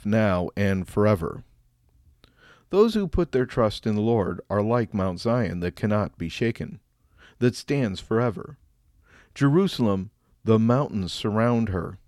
now and forever. Those who put their trust in the Lord are like Mount Zion, that cannot be shaken, that stands forever. Jerusalem. The mountains surround her.